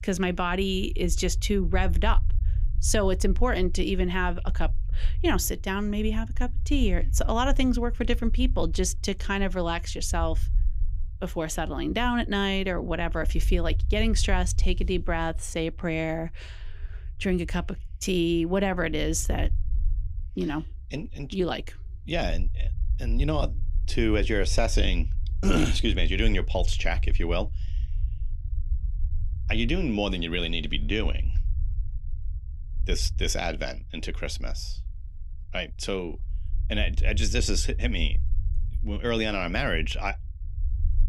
my body is just too revved up. So it's important to even have a cup, you know, sit down, maybe have a cup of tea. Or it's, a lot of things work for different people just to kind of relax yourself before settling down at night or whatever. If you feel like you're getting stressed, take a deep breath, say a prayer, drink a cup of tea, whatever it is that, you know, and, and you like. Yeah. And, and you know, too, as you're assessing, excuse me, as you're doing your pulse check, if you will are you doing more than you really need to be doing this this advent into christmas right so and i, I just this is hit me early on in our marriage i